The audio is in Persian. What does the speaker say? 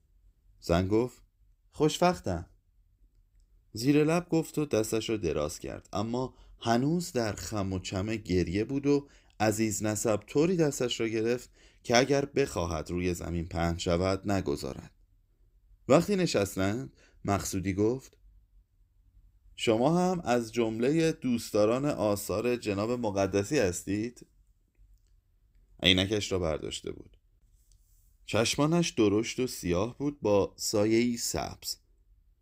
زن گفت خوشفختم زیر لب گفت و دستش رو دراز کرد اما هنوز در خم و چم گریه بود و عزیز نسب طوری دستش را گرفت که اگر بخواهد روی زمین پنج شود نگذارد وقتی نشستند مقصودی گفت شما هم از جمله دوستداران آثار جناب مقدسی هستید؟ عینکش را برداشته بود چشمانش درشت و سیاه بود با سایه‌ای سبز